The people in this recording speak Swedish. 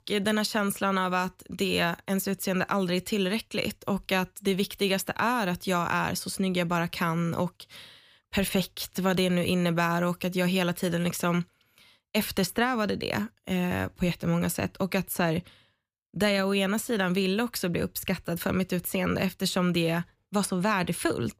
den här känslan av att det ens utseende aldrig är tillräckligt och att det viktigaste är att jag är så snygg jag bara kan och perfekt vad det nu innebär och att jag hela tiden liksom eftersträvade det eh, på jättemånga sätt och att så här, där jag å ena sidan ville också bli uppskattad för mitt utseende, eftersom det var så